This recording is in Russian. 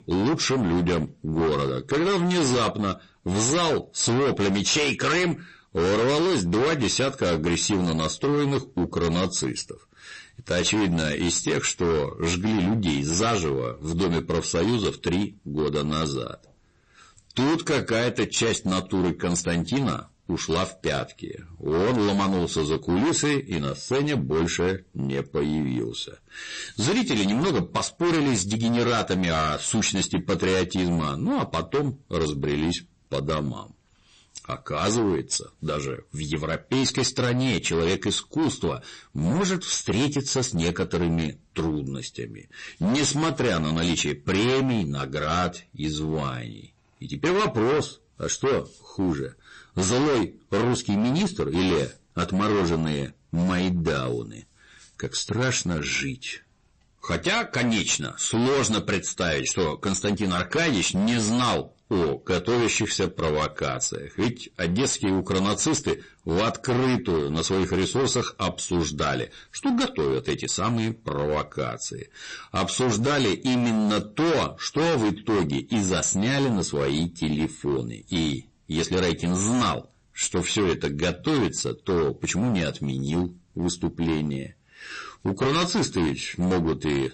лучшим людям города, когда внезапно в зал с воплями «Чей Крым?» ворвалось два десятка агрессивно настроенных укронацистов. Это очевидно из тех, что жгли людей заживо в Доме профсоюзов три года назад. Тут какая-то часть натуры Константина ушла в пятки. Он ломанулся за кулисы и на сцене больше не появился. Зрители немного поспорили с дегенератами о сущности патриотизма, ну а потом разбрелись по домам. Оказывается, даже в европейской стране человек искусства может встретиться с некоторыми трудностями, несмотря на наличие премий, наград и званий. И теперь вопрос, а что хуже, злой русский министр или отмороженные майдауны? Как страшно жить. Хотя, конечно, сложно представить, что Константин Аркадьевич не знал о готовящихся провокациях. Ведь одесские укронацисты в открытую на своих ресурсах обсуждали, что готовят эти самые провокации. Обсуждали именно то, что в итоге и засняли на свои телефоны. И если Райкин знал, что все это готовится, то почему не отменил выступление? Укронацисты ведь могут и